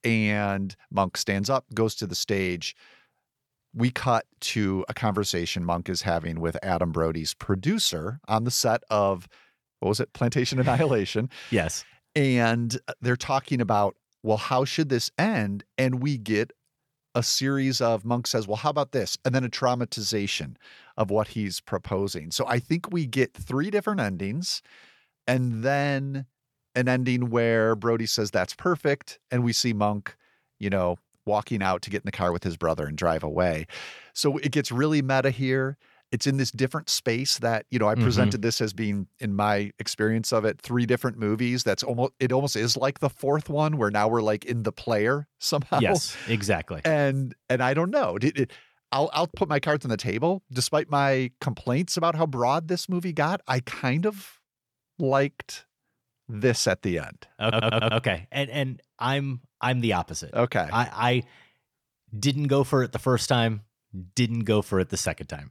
And Monk stands up, goes to the stage. We cut to a conversation Monk is having with Adam Brody's producer on the set of, what was it, Plantation Annihilation? yes. And they're talking about, well, how should this end? And we get a series of monk says well how about this and then a traumatization of what he's proposing so i think we get three different endings and then an ending where brody says that's perfect and we see monk you know walking out to get in the car with his brother and drive away so it gets really meta here it's in this different space that you know i presented mm-hmm. this as being in my experience of it three different movies that's almost it almost is like the fourth one where now we're like in the player somehow yes exactly and and i don't know i'll i'll put my cards on the table despite my complaints about how broad this movie got i kind of liked this at the end okay and and i'm i'm the opposite okay i i didn't go for it the first time didn't go for it the second